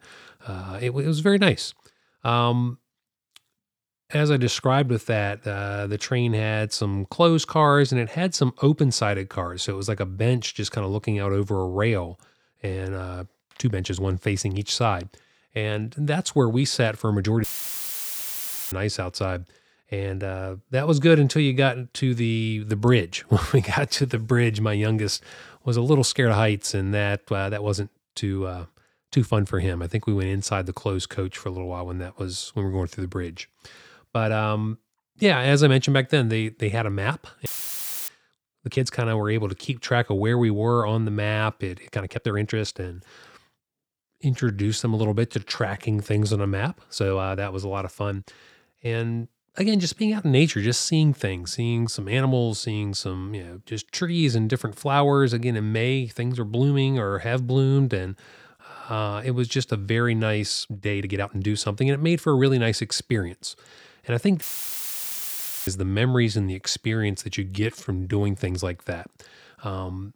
uh, it, w- it was very nice. Um, as I described with that, uh, the train had some closed cars and it had some open-sided cars. So it was like a bench, just kind of looking out over a rail, and uh, two benches, one facing each side, and that's where we sat for a majority nice outside, and uh, that was good until you got to the, the bridge. When we got to the bridge, my youngest was a little scared of heights, and that uh, that wasn't too uh, too fun for him. I think we went inside the closed coach for a little while when that was when we were going through the bridge. But um, yeah, as I mentioned back then, they they had a map, the kids kind of were able to keep track of where we were on the map. It, it kind of kept their interest and introduced them a little bit to tracking things on a map. So uh, that was a lot of fun, and again, just being out in nature, just seeing things, seeing some animals, seeing some you know just trees and different flowers. Again, in May, things are blooming or have bloomed, and uh, it was just a very nice day to get out and do something, and it made for a really nice experience. And I think that's is the memories and the experience that you get from doing things like that. Um,